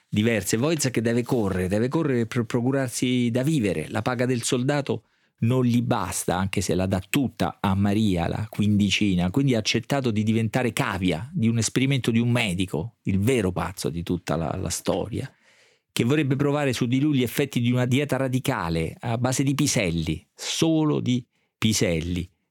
diverse. Vojtza che deve correre, deve correre per procurarsi da vivere. La paga del soldato non gli basta, anche se la dà tutta a Maria, la quindicina. Quindi ha accettato di diventare cavia di un esperimento di un medico, il vero pazzo di tutta la, la storia, che vorrebbe provare su di lui gli effetti di una dieta radicale a base di piselli, solo di. Piselli,